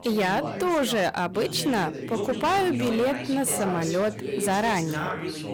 Я тоже обычно покупаю билет на самолет заранее,